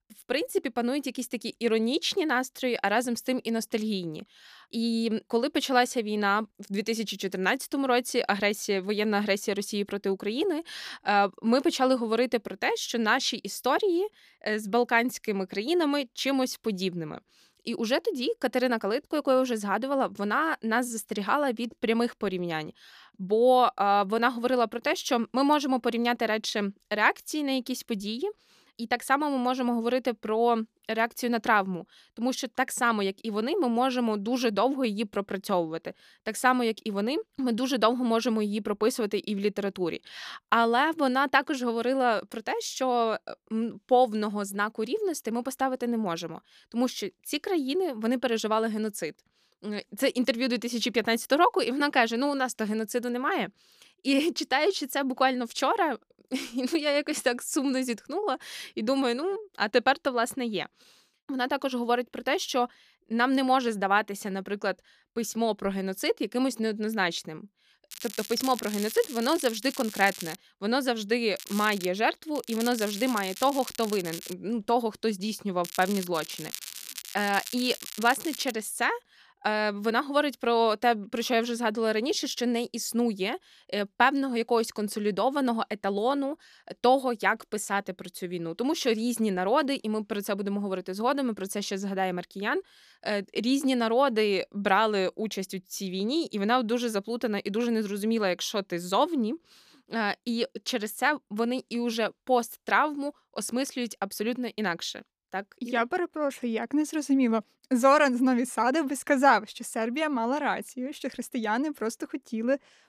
в принципі панують якісь такі іронічні настрої, а разом з тим і ностальгійні. І коли почалася війна в 2014 році, агресія воєнна агресія Росії проти України, ми почали говорити про те, що наші історії з балканськими країнами чимось подібними. І уже тоді Катерина Калитко, яку я вже згадувала, вона нас застерігала від прямих порівнянь, бо вона говорила про те, що ми можемо порівняти речі реакції на якісь події. І так само ми можемо говорити про реакцію на травму, тому що так само, як і вони, ми можемо дуже довго її пропрацьовувати. Так само, як і вони, ми дуже довго можемо її прописувати і в літературі. Але вона також говорила про те, що повного знаку рівності ми поставити не можемо, тому що ці країни вони переживали геноцид. Це інтерв'ю 2015 року, і вона каже: ну у нас то геноциду немає. І читаючи це буквально вчора, ну, я якось так сумно зітхнула і думаю, ну, а тепер то власне є. Вона також говорить про те, що нам не може здаватися, наприклад, письмо про геноцид якимось неоднозначним. Тобто, письмо про геноцид, воно завжди конкретне, воно завжди має жертву і воно завжди має того, хто винен, ну того, хто здійснював певні злочини. І власне через це. Вона говорить про те, про що я вже згадувала раніше, що не існує певного якогось консолідованого еталону того, як писати про цю війну, тому що різні народи, і ми про це будемо говорити згодом, ми про це ще згадає Маркіян. Різні народи брали участь у цій війні, і вона дуже заплутана і дуже незрозуміла, якщо ти ззовні. І через це вони і уже посттравму осмислюють абсолютно інакше. Так. Я перепрошую, як не зрозуміло. Зоран з Нові садив би сказав, що Сербія мала рацію, що християни просто хотіли